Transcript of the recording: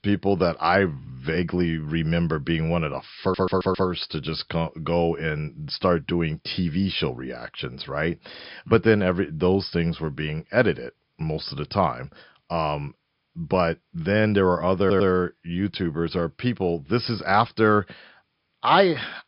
people that I vaguely remember being one of the first to just go and start doing TV show reactions, right? Mm-hmm. But then every those things were being edited most of the time. Um, but then there were other YouTubers or people. This is after. I,